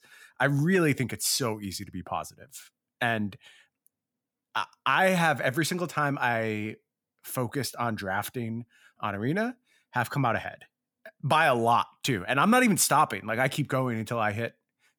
i really think it's so easy to be positive positive. and i have every single time i focused on drafting on arena have come out ahead by a lot too and i'm not even stopping like i keep going until i hit